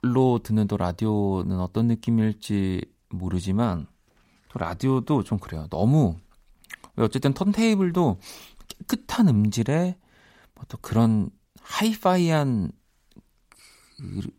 듣는 라디오는 어떤 느낌일지 모르지만. 라디오도 좀 그래요. 너무. 어쨌든, 턴테이블도 깨끗한 음질에 어떤 그런 하이파이한